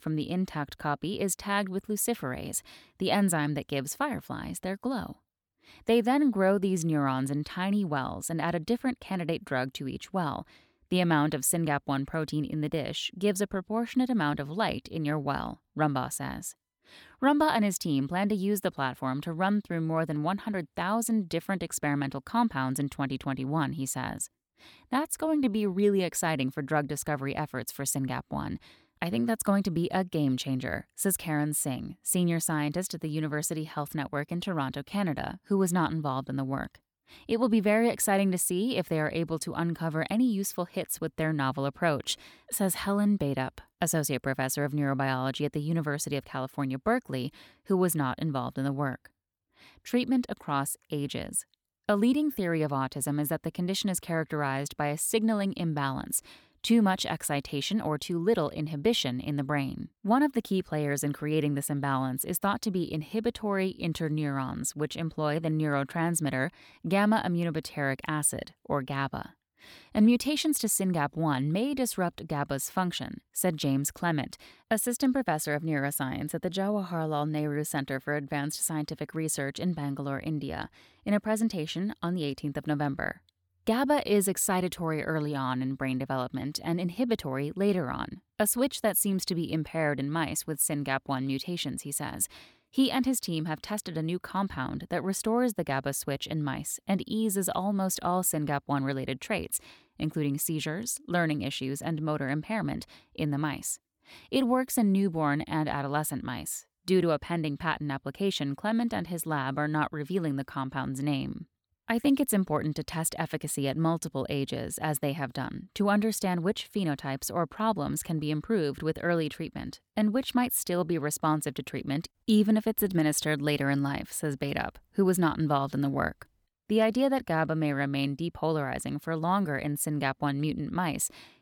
from the intact copy is tagged with luciferase, the enzyme that gives fireflies their glow. They then grow these neurons in tiny wells and add a different candidate drug to each well. The amount of SynGAP1 protein in the dish gives a proportionate amount of light in your well, Rumba says. Rumba and his team plan to use the platform to run through more than 100,000 different experimental compounds in 2021, he says. That's going to be really exciting for drug discovery efforts for SynGAP1. I think that's going to be a game changer," says Karen Singh, senior scientist at the University Health Network in Toronto, Canada, who was not involved in the work. It will be very exciting to see if they are able to uncover any useful hits with their novel approach," says Helen Bateup, associate professor of neurobiology at the University of California, Berkeley, who was not involved in the work. Treatment across ages. A leading theory of autism is that the condition is characterized by a signaling imbalance, too much excitation or too little inhibition in the brain. One of the key players in creating this imbalance is thought to be inhibitory interneurons, which employ the neurotransmitter gamma immunoboteric acid, or GABA. And mutations to SYNGAP 1 may disrupt GABA's function, said James Clement, assistant professor of neuroscience at the Jawaharlal Nehru Center for Advanced Scientific Research in Bangalore, India, in a presentation on the 18th of November. GABA is excitatory early on in brain development and inhibitory later on, a switch that seems to be impaired in mice with SYNGAP 1 mutations, he says. He and his team have tested a new compound that restores the GABA switch in mice and eases almost all syngap1 related traits, including seizures, learning issues, and motor impairment in the mice. It works in newborn and adolescent mice. Due to a pending patent application, Clement and his lab are not revealing the compound's name. I think it's important to test efficacy at multiple ages, as they have done, to understand which phenotypes or problems can be improved with early treatment, and which might still be responsive to treatment, even if it's administered later in life, says Baitup, who was not involved in the work. The idea that GABA may remain depolarizing for longer in Syngap 1 mutant mice